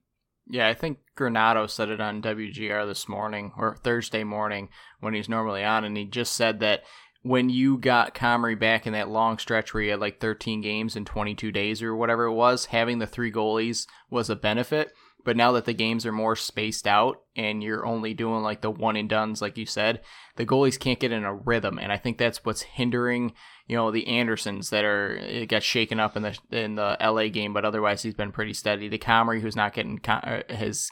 Yeah, I think Granado said it on WGR this morning or Thursday morning when he's normally on, and he just said that when you got Comrie back in that long stretch where he had like 13 games in 22 days or whatever it was, having the three goalies was a benefit. But now that the games are more spaced out and you're only doing like the one and done's, like you said, the goalies can't get in a rhythm. And I think that's what's hindering, you know, the Andersons that are, it got shaken up in the, in the LA game, but otherwise he's been pretty steady. The Comrie, who's not getting, con- his...